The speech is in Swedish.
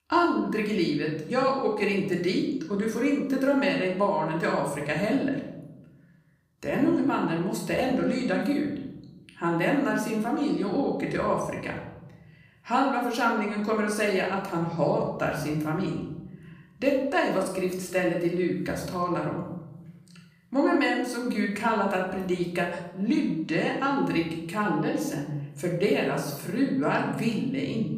”Aldrig i livet, jag åker inte dit och du får inte dra med dig barnen till Afrika heller”. Den unge mannen måste ändå lyda Gud. Han lämnar sin familj och åker till Afrika. Halva församlingen kommer att säga att han hatar sin familj. Detta är vad skriftstället i Lukas talar om. Många män som Gud kallat att predika lydde aldrig kallelsen, för deras fruar ville